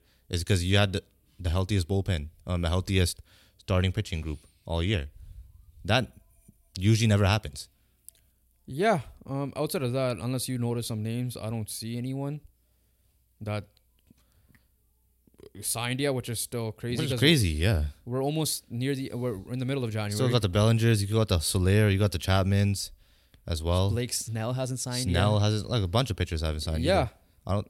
is because you had the, the healthiest bullpen, um, the healthiest starting pitching group all year. That usually never happens. Yeah. Um, outside of that, unless you notice some names, I don't see anyone that signed yet, which is still crazy. Which is crazy. We're yeah. We're almost near the. Uh, we're in the middle of January. Still got the Bellingers. You got the Solaire. You got the Chapman's as well. Blake Snell hasn't signed. Snell yet. hasn't like a bunch of pitchers haven't signed. Yeah.